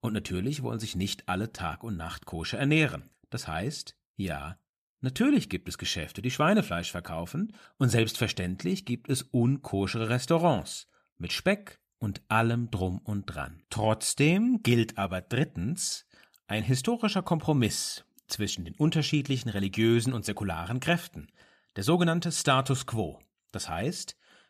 und natürlich wollen sich nicht alle Tag und Nacht Koscher ernähren. Das heißt ja, natürlich gibt es Geschäfte, die Schweinefleisch verkaufen, und selbstverständlich gibt es unkoschere Restaurants mit Speck und allem drum und dran. Trotzdem gilt aber drittens ein historischer Kompromiss zwischen den unterschiedlichen religiösen und säkularen Kräften, der sogenannte Status quo. Das heißt,